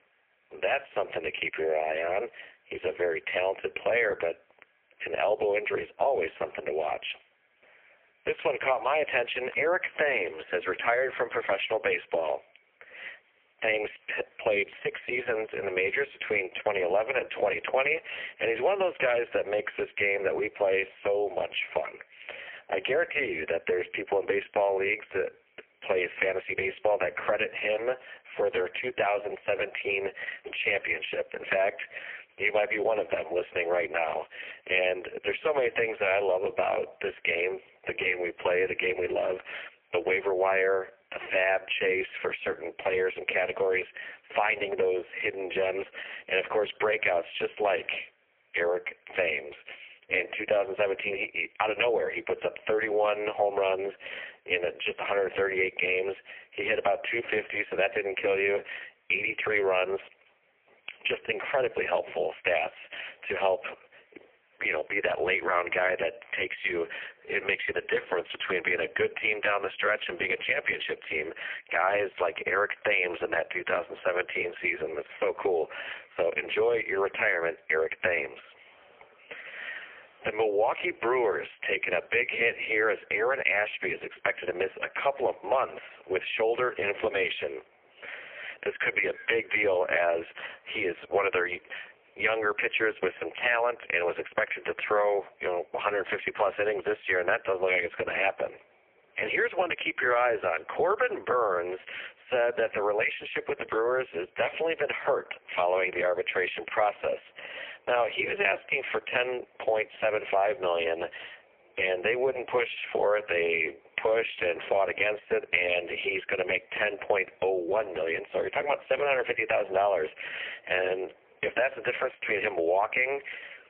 That's something to keep your eye on. He's a very talented player, but an elbow injury is always something to watch. This one caught my attention. Eric Thames has retired from professional baseball. Thames p- played six seasons in the majors between 2011 and 2020, and he's one of those guys that makes this game that we play so much fun. I guarantee you that there's people in baseball leagues that Play fantasy baseball that credit him for their 2017 championship. In fact, you might be one of them listening right now. And there's so many things that I love about this game the game we play, the game we love, the waiver wire, the fab chase for certain players and categories, finding those hidden gems. And of course, breakouts just like Eric Thames. In 2017, he, out of nowhere, he puts up 31 home runs in just 138 games he hit about 250 so that didn't kill you 83 runs just incredibly helpful stats to help you know be that late round guy that takes you it makes you the difference between being a good team down the stretch and being a championship team guys like eric thames in that 2017 season that's so cool so enjoy your retirement eric thames the Milwaukee Brewers taking a big hit here as Aaron Ashby is expected to miss a couple of months with shoulder inflammation. This could be a big deal as he is one of their younger pitchers with some talent and was expected to throw you know, 150 plus innings this year, and that doesn't look like it's going to happen. And here's one to keep your eyes on Corbin Burns said that the relationship with the Brewers has definitely been hurt following the arbitration process now he was asking for 10.75 million and they wouldn't push for it they pushed and fought against it and he's going to make 10.01 million so you're talking about $750000 and if that's the difference between him walking